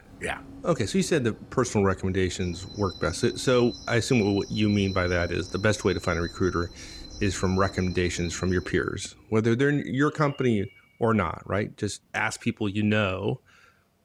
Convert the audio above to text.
yeah. Okay, so you said the personal recommendations work best. So, so I assume what you mean by that is the best way to find a recruiter is from recommendations from your peers, whether they're in your company or not, right? Just ask people you know